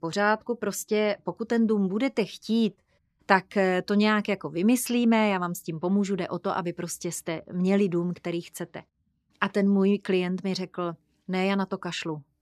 pořádku, prostě pokud ten dům budete chtít, tak to nějak jako vymyslíme, já vám s tím pomůžu, jde o to, aby prostě jste měli dům, který chcete. A ten můj klient mi řekl, ne, já na to kašlu,